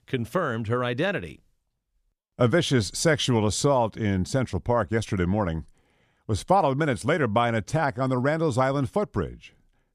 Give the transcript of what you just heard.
confirmed her identity. A vicious sexual assault in Central Park yesterday morning was followed minutes later by an attack on the Randall's Island footbridge.